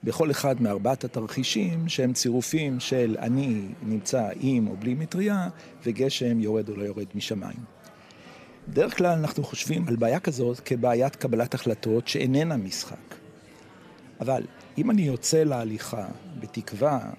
בכל אחד מארבעת התרחישים, שהם צירופים של אני נמצא עם או בלי מטריה, וגשם יורד או לא יורד משמיים. בדרך כלל אנחנו חושבים על בעיה כזאת כבעיית קבלת החלטות שאיננה משחק. אבל אם אני יוצא להליכה בתקווה